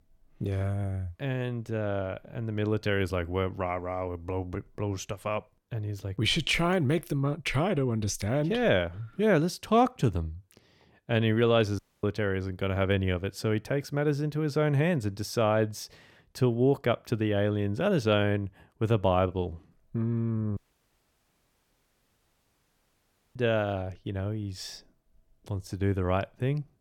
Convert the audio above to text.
Yeah. And uh, and the military is like, "We're rah rah. We blow blow stuff up." And he's like, "We should try and make them try to understand." Yeah. Yeah. Let's talk to them and he realizes military isn't going to have any of it so he takes matters into his own hands and decides to walk up to the aliens at his own with a bible mm. and uh, you know he wants to do the right thing